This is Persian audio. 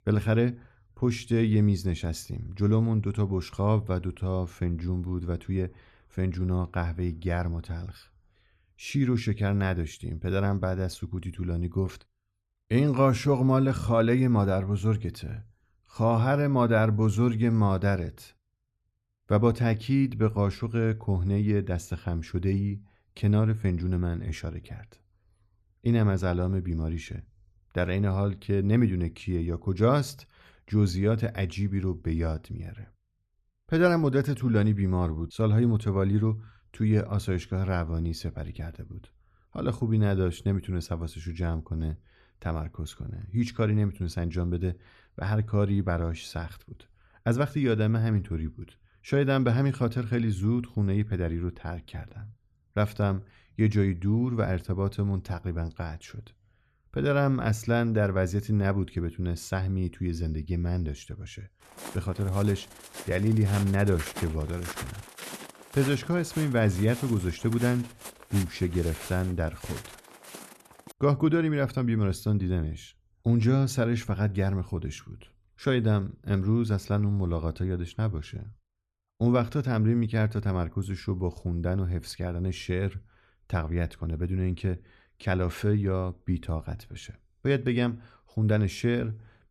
بالاخره پشت یه میز نشستیم جلومون دوتا بشخاب و دوتا فنجون بود و توی فنجونا قهوه گرم و تلخ شیر و شکر نداشتیم پدرم بعد از سکوتی طولانی گفت این قاشق مال خاله مادر خواهر مادر بزرگ مادرت و با تکید به قاشق کهنه دست خم شده کنار فنجون من اشاره کرد اینم از علام بیماریشه در این حال که نمیدونه کیه یا کجاست جزئیات عجیبی رو به یاد میاره. پدرم مدت طولانی بیمار بود. سالهای متوالی رو توی آسایشگاه روانی سپری کرده بود. حالا خوبی نداشت، نمیتونه حواسش رو جمع کنه، تمرکز کنه. هیچ کاری نمیتونست انجام بده و هر کاری براش سخت بود. از وقتی یادمه همینطوری بود. شایدم به همین خاطر خیلی زود خونه پدری رو ترک کردم. رفتم یه جای دور و ارتباطمون تقریبا قطع شد. پدرم اصلا در وضعیتی نبود که بتونه سهمی توی زندگی من داشته باشه. به خاطر حالش دلیلی هم نداشت که وادارش کنم. پزشکا اسم این وضعیت رو گذاشته بودند گوشه گرفتن در خود. گاه گداری بیمارستان دیدنش. اونجا سرش فقط گرم خودش بود. شایدم امروز اصلا اون ملاقات ها یادش نباشه. اون وقتها تمرین می کرد تا تمرکزش رو با خوندن و حفظ کردن شعر تقویت کنه بدون اینکه کلافه یا بیتاقت بشه باید بگم خوندن شعر